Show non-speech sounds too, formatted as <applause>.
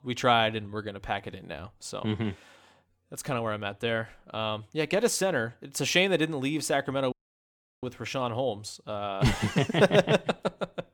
we tried and we're gonna pack it in now so mm-hmm. that's kind of where I'm at there um, yeah get a center it's a shame they didn't leave Sacramento with Rashawn Holmes. Uh, <laughs>